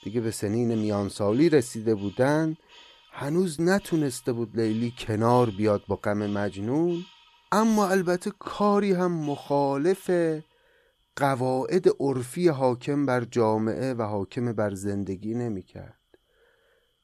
دیگه به سنین میانسالی رسیده بودن هنوز نتونسته بود لیلی کنار بیاد با غم مجنون اما البته کاری هم مخالف قواعد عرفی حاکم بر جامعه و حاکم بر زندگی نمیکرد.